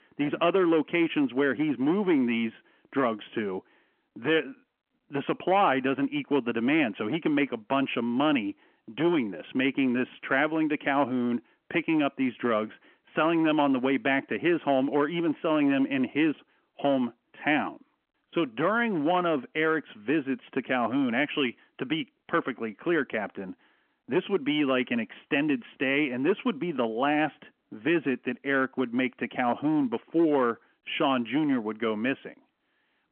these mm-hmm. other locations where he's moving these drugs to the the supply doesn't equal the demand so he can make a bunch of money doing this making this traveling to Calhoun picking up these drugs selling them on the way back to his home or even selling them in his hometown so during one of Eric's visits to Calhoun, actually to be perfectly clear captain, this would be like an extended stay and this would be the last visit that Eric would make to Calhoun before Sean Jr would go missing.